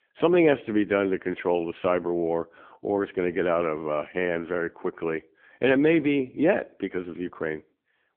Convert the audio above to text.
something has to be done to control the cyber war or it's going to get out of uh, hand very quickly and it may be yet because of Ukraine.